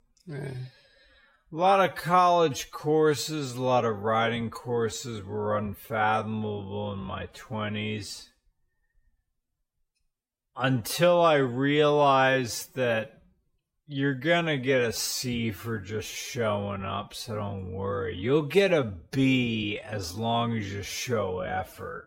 a lot of college courses a lot of writing courses were unfathomable in my 20s until i realized that you're going to get a c for just showing up so don't worry you'll get a b as long as you show